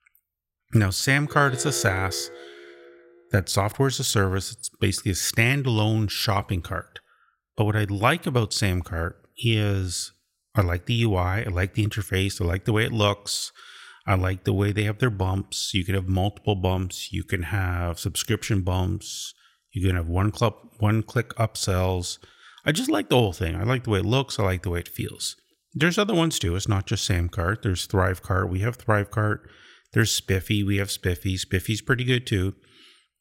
Now SAMCart is a SaaS. That software is a service. It's basically a standalone shopping cart. But what I like about SamCart is I like the UI. I like the interface. I like the way it looks. I like the way they have their bumps. You can have multiple bumps. You can have subscription bumps. You can have one club, one click upsells. I just like the whole thing. I like the way it looks. I like the way it feels. There's other ones too. It's not just SamCart. There's ThriveCart. We have ThriveCart. There's Spiffy. We have Spiffy. Spiffy's pretty good too.